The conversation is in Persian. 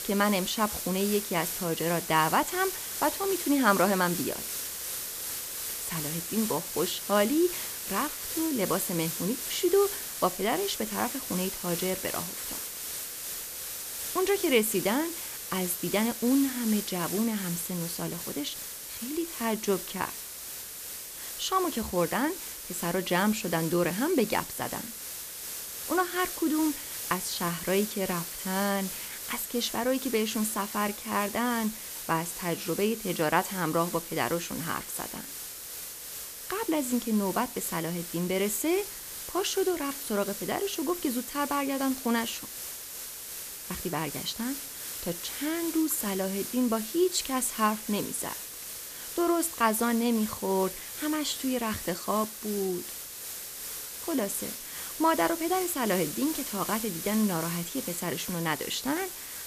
که من امشب خونه یکی از تاجر را دعوتم و تو میتونی همراه من بیای. سلاه الدین با خوشحالی رفت و لباس مهمونی پوشید و با پدرش به طرف خونه ی تاجر به راه افتاد. اونجا که رسیدن از دیدن اون همه جوون همسن و سال خودش خیلی تعجب کرد. شامو که خوردن رو جمع شدن دور هم به گپ زدن. اونا هر کدوم از شهرهایی که رفتن، از کشورهایی که بهشون سفر کردن و از تجربه تجارت همراه با پدرشون حرف زدن. قبل از اینکه نوبت به صلاح الدین برسه، پا شد و رفت سراغ پدرش و گفت که زودتر برگردن خونشون. وقتی برگشتن، تا چند روز صلاح الدین با هیچ کس حرف نمیزد. درست غذا نمیخورد، همش توی رخت خواب بود، خلاصه مادر و پدر صلاح دین که طاقت دیدن ناراحتی پسرشون رو نداشتن